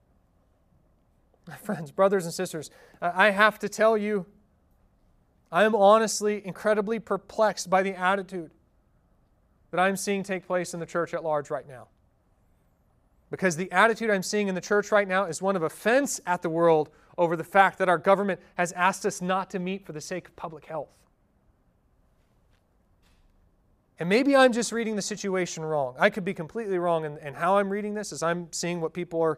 my friends brothers and sisters i have to tell you i am honestly incredibly perplexed by the attitude that i'm seeing take place in the church at large right now because the attitude I'm seeing in the church right now is one of offense at the world over the fact that our government has asked us not to meet for the sake of public health. And maybe I'm just reading the situation wrong. I could be completely wrong in, in how I'm reading this as I'm seeing what people are